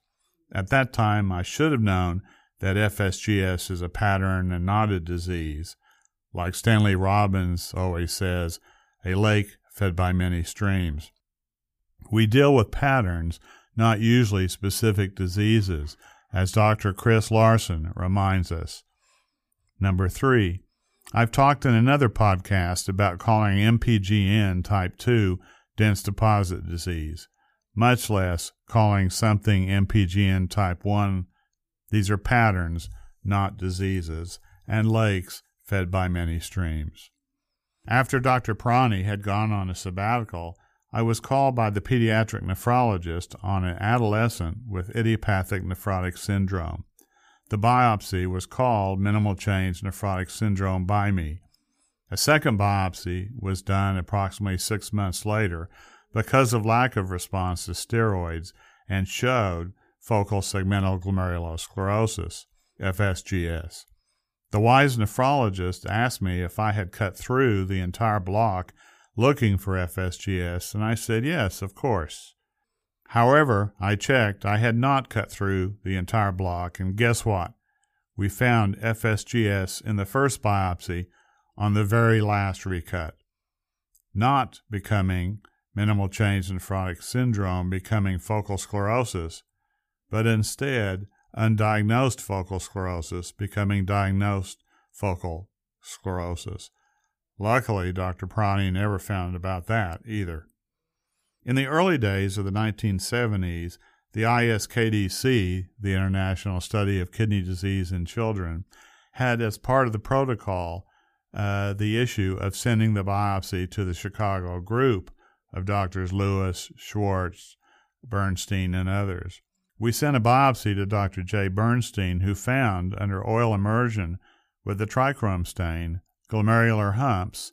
At that time, I should have known that FSGS is a pattern and not a disease. Like Stanley Robbins always says, a lake fed by many streams. We deal with patterns, not usually specific diseases, as Dr. Chris Larson reminds us. Number three, I've talked in another podcast about calling MPGN type 2 dense deposit disease, much less calling something MPGN type 1. These are patterns, not diseases, and lakes fed by many streams. After Dr. Prani had gone on a sabbatical, I was called by the pediatric nephrologist on an adolescent with idiopathic nephrotic syndrome. The biopsy was called minimal change nephrotic syndrome by me. A second biopsy was done approximately six months later because of lack of response to steroids and showed focal segmental glomerulosclerosis, FSGS. The wise nephrologist asked me if I had cut through the entire block looking for FSGS, and I said yes, of course. However, I checked; I had not cut through the entire block. And guess what? We found FSGS in the first biopsy, on the very last recut, not becoming minimal change nephrotic syndrome, becoming focal sclerosis, but instead undiagnosed focal sclerosis becoming diagnosed focal sclerosis. Luckily, Dr. Prani never found out about that either. In the early days of the 1970s the ISKDC the International Study of Kidney Disease in Children had as part of the protocol uh, the issue of sending the biopsy to the Chicago group of doctors Lewis Schwartz Bernstein and others we sent a biopsy to Dr J Bernstein who found under oil immersion with the trichrome stain glomerular humps